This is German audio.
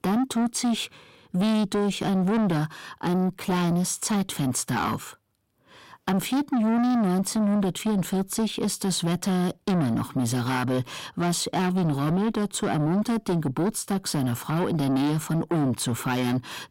Dann tut sich, wie durch ein Wunder, ein kleines Zeitfenster auf. Am 4. Juni 1944 ist das Wetter immer noch miserabel, was Erwin Rommel dazu ermuntert, den Geburtstag seiner Frau in der Nähe von Ulm zu feiern,